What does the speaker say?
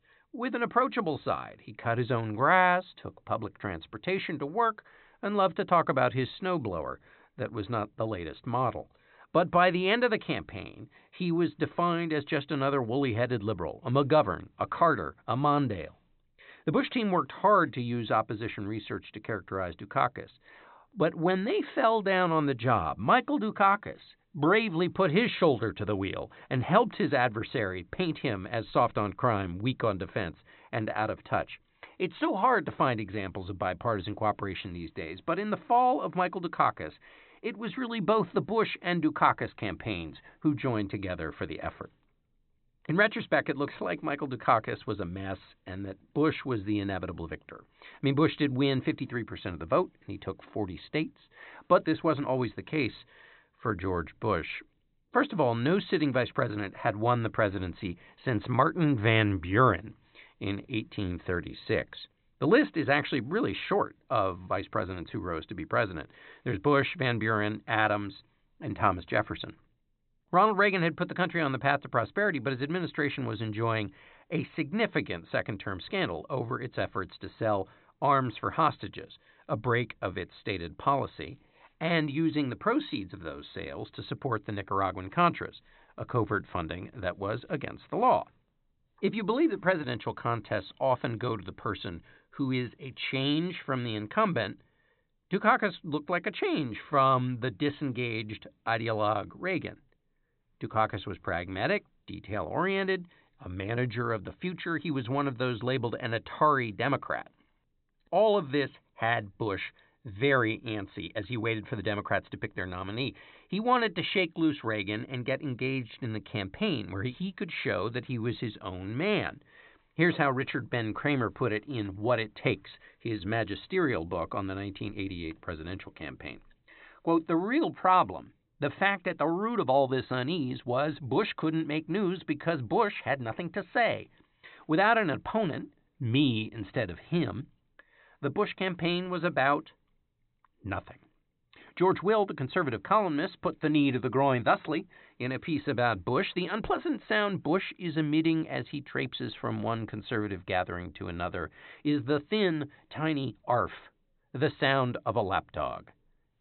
with an approachable side. He cut his own grass, took public transportation to work, and loved to talk about his snowblower that was not the latest model. But by the end of the campaign, he was defined as just another woolly headed liberal, a McGovern, a Carter, a Mondale. The Bush team worked hard to use opposition research to characterize Dukakis. But when they fell down on the job, Michael Dukakis bravely put his shoulder to the wheel and helped his adversary paint him as soft on crime, weak on defense, and out of touch. It's so hard to find examples of bipartisan cooperation these days, but in the fall of Michael Dukakis, it was really both the Bush and Dukakis campaigns who joined together for the effort. In retrospect, it looks like Michael Dukakis was a mess and that Bush was the inevitable victor. I mean, Bush did win 53 percent of the vote and he took 40 states, but this wasn't always the case for George Bush. First of all, no sitting vice president had won the presidency since Martin Van Buren in 1836. The list is actually really short of vice presidents who rose to be president. There's Bush, Van Buren, Adams, and Thomas Jefferson. Ronald Reagan had put the country on the path to prosperity, but his administration was enjoying a significant second term scandal over its efforts to sell arms for hostages, a break of its stated policy, and using the proceeds of those sales to support the Nicaraguan Contras, a covert funding that was against the law. If you believe that presidential contests often go to the person who is a change from the incumbent, Dukakis looked like a change from the disengaged ideologue Reagan. Dukakis was pragmatic, detail oriented, a manager of the future. He was one of those labeled an Atari Democrat. All of this had Bush. Very antsy as he waited for the Democrats to pick their nominee. He wanted to shake loose Reagan and get engaged in the campaign where he could show that he was his own man. Here's how Richard Ben Kramer put it in What It Takes, his magisterial book on the 1988 presidential campaign. Quote, the real problem, the fact at the root of all this unease was Bush couldn't make news because Bush had nothing to say. Without an opponent, me instead of him, the Bush campaign was about... Nothing. George Will, the conservative columnist, put the knee to the groin thusly in a piece about Bush. The unpleasant sound Bush is emitting as he traipses from one conservative gathering to another is the thin, tiny arf, the sound of a lapdog.